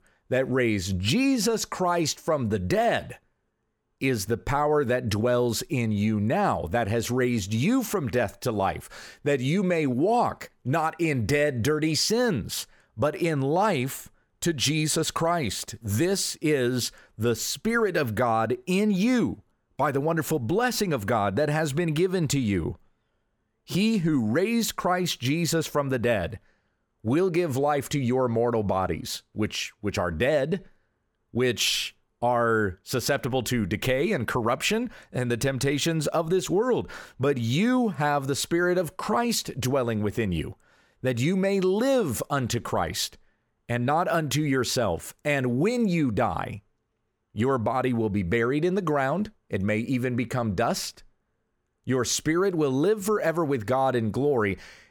that raised Jesus Christ from the dead is the power that dwells in you now that has raised you from death to life that you may walk not in dead dirty sins but in life to Jesus Christ this is the spirit of God in you by the wonderful blessing of God that has been given to you he who raised Christ Jesus from the dead will give life to your mortal bodies which which are dead which are susceptible to decay and corruption and the temptations of this world. But you have the Spirit of Christ dwelling within you, that you may live unto Christ and not unto yourself. And when you die, your body will be buried in the ground, it may even become dust. Your spirit will live forever with God in glory.